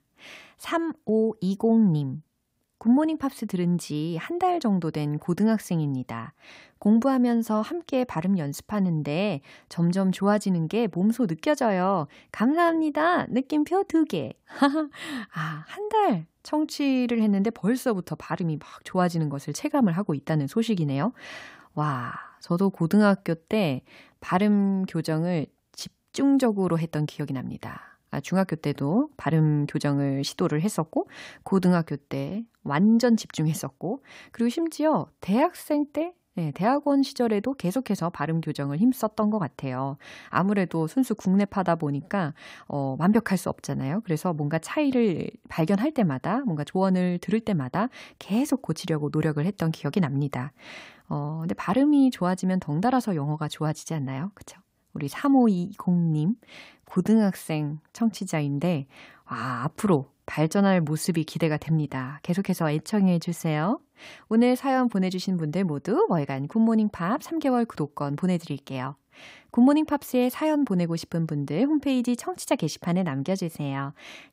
3520님 굿모닝 팝스 들은지 한달 정도 된 고등학생입니다. 공부하면서 함께 발음 연습하는데 점점 좋아지는 게 몸소 느껴져요. 감사합니다. 느낌표 두 개. 아한달 청취를 했는데 벌써부터 발음이 막 좋아지는 것을 체감을 하고 있다는 소식이네요. 와, 저도 고등학교 때 발음 교정을 집중적으로 했던 기억이 납니다. 중학교 때도 발음 교정을 시도를 했었고 고등학교 때 완전 집중했었고 그리고 심지어 대학생 때 네, 대학원 시절에도 계속해서 발음 교정을 힘썼던 것 같아요 아무래도 순수 국내파다 보니까 어~ 완벽할 수 없잖아요 그래서 뭔가 차이를 발견할 때마다 뭔가 조언을 들을 때마다 계속 고치려고 노력을 했던 기억이 납니다 어~ 근데 발음이 좋아지면 덩달아서 영어가 좋아지지 않나요 그죠 우리 3520님, 고등학생 청취자인데, 와, 앞으로 발전할 모습이 기대가 됩니다. 계속해서 애청해 주세요. 오늘 사연 보내주신 분들 모두 월간 굿모닝팝 3개월 구독권 보내드릴게요 굿모닝팝스에 사연 보내고 싶은 분들 홈페이지 청취자 게시판에 남겨주세요